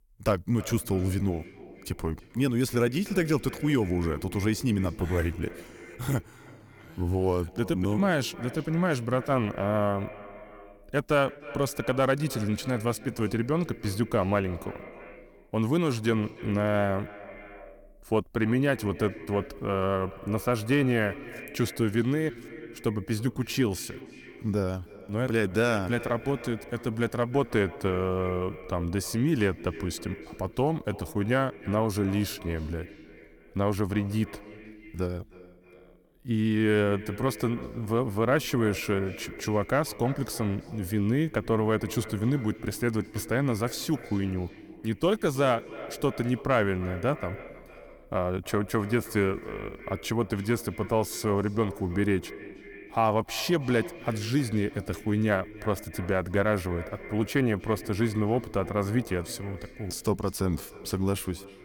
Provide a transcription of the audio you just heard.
так, да, ну, чувствовал вину. Типа, не, ну если родители так делают, то это хуёво уже. Тут уже и с ними надо поговорить, блядь. Вот. Да ты понимаешь, да ты понимаешь, братан, это просто когда родители начинает воспитывать ребенка пиздюка маленького, он вынужден вот применять вот это вот насаждение чувство вины, чтобы пиздюк учился. Да. Но блядь, это, да. блядь, работает, это, блядь, работает э, там до 7 лет, допустим, а потом эта хуйня, она уже лишняя, блядь, она уже вредит. Да. И э, ты просто в, выращиваешь ч, чувака с комплексом вины, которого это чувство вины будет преследовать постоянно за всю хуйню. Не только за что-то неправильное, да, там, э, чё, чё в детстве, э, от чего ты в детстве пытался своего ребенка уберечь, а вообще, блядь, от жизни эта хуйня просто тебя отгораживает. От получения просто жизненного опыта, от развития, от всего вот такого. Сто процентов, соглашусь.